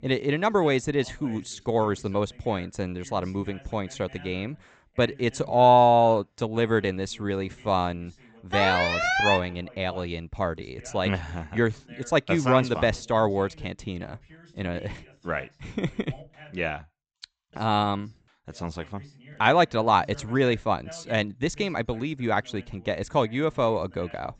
in a, in a number of ways it is who scores the most points and there's a lot of moving points throughout the game but it's all delivered in this really fun veil of throwing an alien party it's like you are It's like that you run the fun. best star wars cantina in a... right yeah um, that sounds like fun i liked it a lot it's really fun and this game i believe you actually can get it's called ufo a go-go